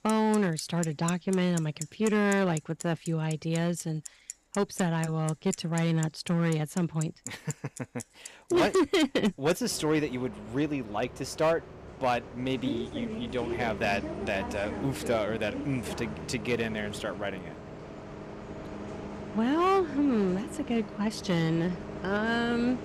phone or start a document on my computer, like with a few ideas and hopes that I will get to writing that story at some point. what What's a story that you would really like to start, but maybe you, you don't have that that uh, oofda or that oomph to to get in there and start writing it? Well, hmm, that's a good question. Um...